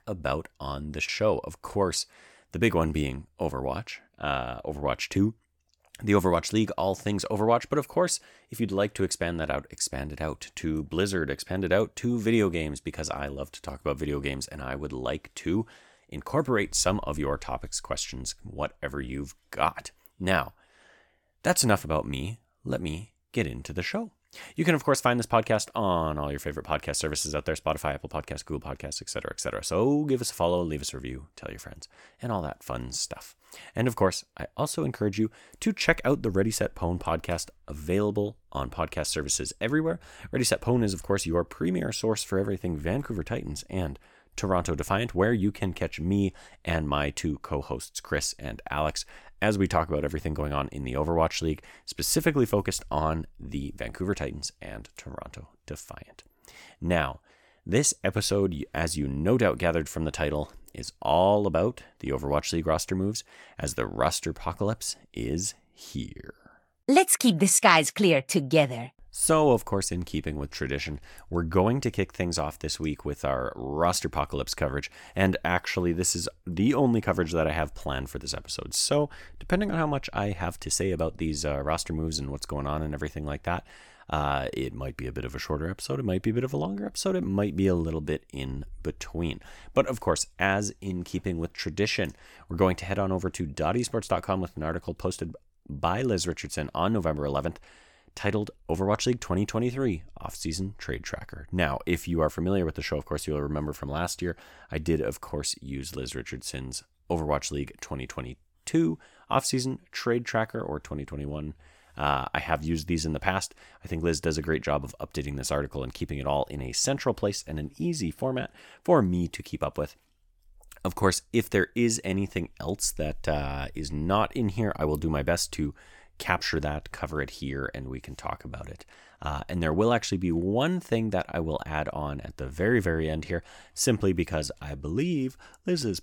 about on the show. Of course, the big one being Overwatch, uh, Overwatch 2, the Overwatch League, all things Overwatch. But of course, if you'd like to expand that out, expand it out to Blizzard, expand it out to video games, because I love to talk about video games and I would like to incorporate some of your topics, questions, whatever you've got. Now, that's enough about me. Let me get into the show. You can of course find this podcast on all your favorite podcast services out there Spotify, Apple Podcasts, Google Podcasts, etc., cetera, etc. Cetera. So give us a follow, leave us a review, tell your friends, and all that fun stuff. And of course, I also encourage you to check out the Ready Set Pone podcast available on podcast services everywhere. Ready Set Pone is of course your premier source for everything Vancouver Titans and Toronto Defiant where you can catch me and my two co-hosts Chris and Alex as we talk about everything going on in the overwatch league specifically focused on the vancouver titans and toronto defiant now this episode as you no doubt gathered from the title is all about the overwatch league roster moves as the roster apocalypse is here let's keep the skies clear together so, of course, in keeping with tradition, we're going to kick things off this week with our roster apocalypse coverage, and actually, this is the only coverage that I have planned for this episode. So, depending on how much I have to say about these uh, roster moves and what's going on and everything like that, uh, it might be a bit of a shorter episode. It might be a bit of a longer episode. It might be a little bit in between. But of course, as in keeping with tradition, we're going to head on over to Dottysports.com with an article posted by Liz Richardson on November 11th. Titled Overwatch League 2023 Offseason Trade Tracker. Now, if you are familiar with the show, of course, you'll remember from last year, I did, of course, use Liz Richardson's Overwatch League 2022 Offseason Trade Tracker or 2021. Uh, I have used these in the past. I think Liz does a great job of updating this article and keeping it all in a central place and an easy format for me to keep up with. Of course, if there is anything else that uh, is not in here, I will do my best to. Capture that, cover it here, and we can talk about it. Uh, and there will actually be one thing that I will add on at the very, very end here, simply because I believe Liz is